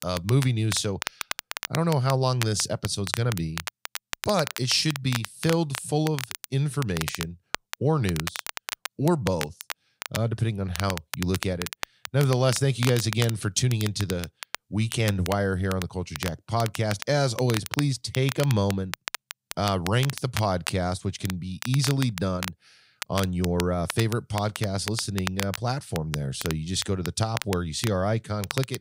of movie news. So I don't know how long this episode's going to be, but it should be filled full of information or news or both, uh, depending on how you look at it. Nevertheless, thank you guys again for tuning into the Weekend Wire here on the Culture Jack podcast. As always, please take a moment, uh, rank the podcast, which can be easily done on your uh, favorite podcast listening uh, platform there. So you just go to the top where you see our icon, click